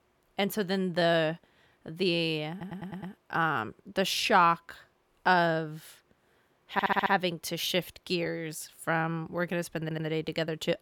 and so then the the um, the shock of having to shift gears from we're gonna spend the day together to